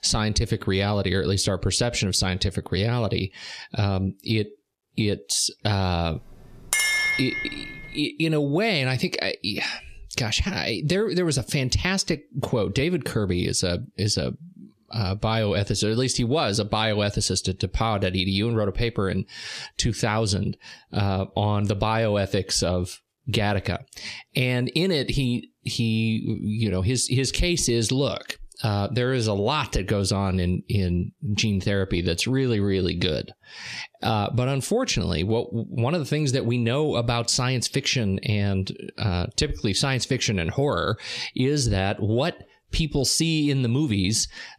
scientific reality or at least our perception of scientific reality, um it it's uh it, in a way and I think I yeah, Gosh, I, there there was a fantastic quote. David Kirby is a is a, a bioethicist. Or at least he was a bioethicist at Tufts and wrote a paper in 2000 uh, on the bioethics of Gattaca. And in it, he he you know his his case is: look, uh, there is a lot that goes on in, in gene therapy that's really really good. Uh, but unfortunately, what one of the things that we know about science fiction and uh, typically science fiction and horror is that what people see in the movies,